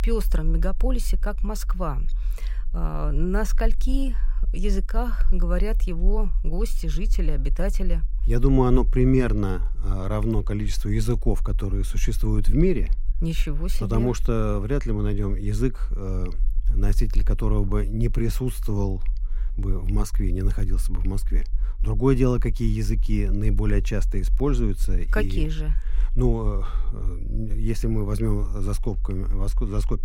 пестром мегаполисе, как Москва, на скольки языках говорят его гости, жители, обитатели? Я думаю, оно примерно равно количеству языков, которые существуют в мире. Ничего себе. Потому что вряд ли мы найдем язык, носитель которого бы не присутствовал бы в Москве не находился бы в Москве другое дело какие языки наиболее часто используются какие и, же ну если мы возьмем за скобками за